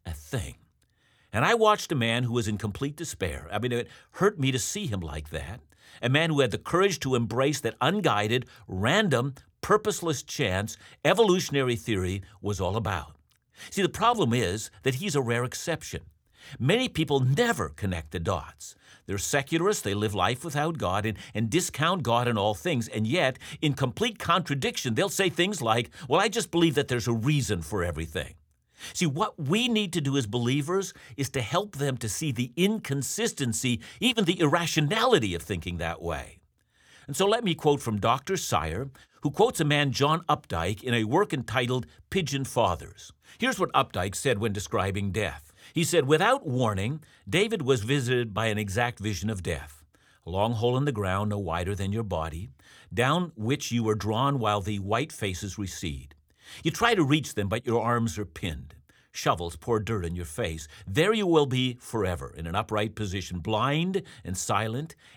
a thing. And I watched a man who was in complete despair. I mean, it hurt me to see him like that. A man who had the courage to embrace that unguided, random, purposeless chance evolutionary theory was all about. See, the problem is that he's a rare exception. Many people never connect the dots. They're secularists, they live life without God, and, and discount God in all things. And yet, in complete contradiction, they'll say things like, Well, I just believe that there's a reason for everything. See, what we need to do as believers is to help them to see the inconsistency, even the irrationality, of thinking that way. And so let me quote from Dr. Sire, who quotes a man, John Updike, in a work entitled Pigeon Fathers. Here's what Updike said when describing death He said, Without warning, David was visited by an exact vision of death a long hole in the ground, no wider than your body, down which you were drawn while the white faces recede. You try to reach them, but your arms are pinned. Shovels pour dirt in your face. There you will be forever, in an upright position, blind and silent,